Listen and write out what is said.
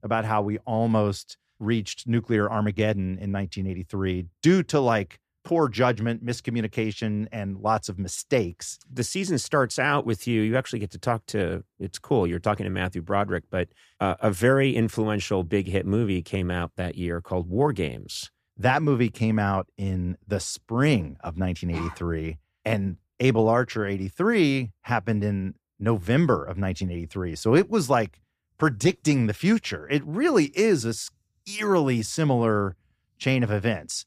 about how we almost reached nuclear armageddon in 1983 due to like Poor judgment, miscommunication, and lots of mistakes. The season starts out with you. You actually get to talk to. It's cool. You're talking to Matthew Broderick. But uh, a very influential, big hit movie came out that year called War Games. That movie came out in the spring of 1983, and Abel Archer '83 happened in November of 1983. So it was like predicting the future. It really is a sc- eerily similar chain of events.